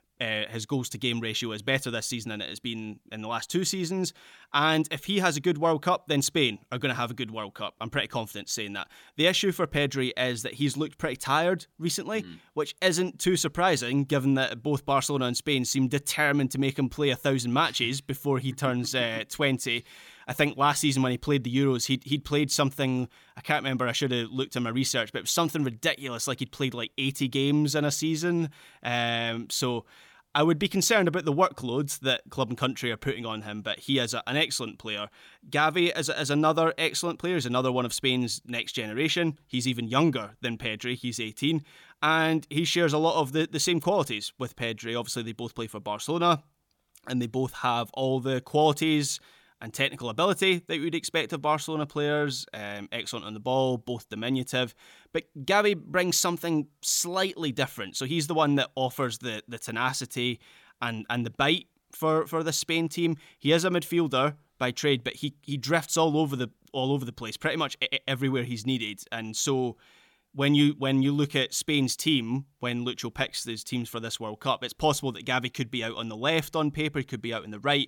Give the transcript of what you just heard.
Uh, his goals to game ratio is better this season than it has been in the last two seasons. And if he has a good World Cup, then Spain are going to have a good World Cup. I'm pretty confident saying that. The issue for Pedri is that he's looked pretty tired recently, mm. which isn't too surprising given that both Barcelona and Spain seem determined to make him play a thousand matches before he turns uh, 20. I think last season when he played the Euros, he'd, he'd played something, I can't remember, I should have looked in my research, but it was something ridiculous, like he'd played like 80 games in a season. Um, so I would be concerned about the workloads that club and country are putting on him, but he is a, an excellent player. Gavi is, a, is another excellent player, he's another one of Spain's next generation. He's even younger than Pedri, he's 18, and he shares a lot of the, the same qualities with Pedri. Obviously, they both play for Barcelona and they both have all the qualities. And technical ability that you would expect of Barcelona players, um, excellent on the ball, both diminutive. But Gabi brings something slightly different. So he's the one that offers the the tenacity and and the bite for, for the Spain team. He is a midfielder by trade, but he, he drifts all over the all over the place, pretty much everywhere he's needed. And so. When you, when you look at Spain's team, when Lucho picks these teams for this World Cup, it's possible that Gavi could be out on the left on paper, could be out on the